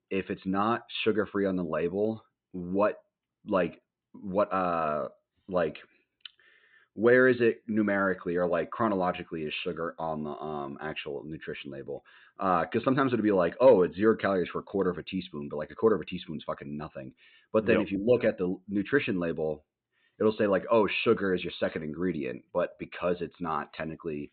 if it's not sugar-free on the label, what, like, what, uh, like, where is it numerically or like chronologically? Is sugar on the um, actual nutrition label? Because uh, sometimes it'll be like, oh, it's zero calories for a quarter of a teaspoon, but like a quarter of a teaspoon is fucking nothing. But then nope. if you look at the nutrition label, it'll say like, oh, sugar is your second ingredient, but because it's not technically.